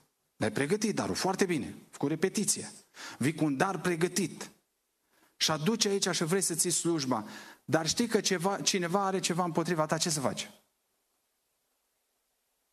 L-ai pregătit darul, foarte bine, cu repetiție. Vii cu un dar pregătit și aduce aici și vrei să ții slujba. Dar știi că ceva, cineva are ceva împotriva ta, ce să faci?